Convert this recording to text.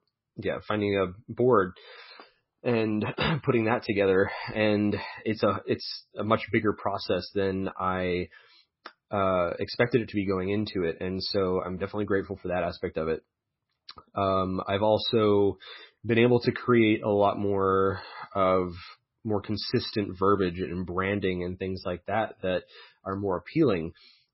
yeah, finding a board, and putting that together. And it's a it's a much bigger process than I. Uh, expected it to be going into it and so i'm definitely grateful for that aspect of it um, i've also been able to create a lot more of more consistent verbiage and branding and things like that that are more appealing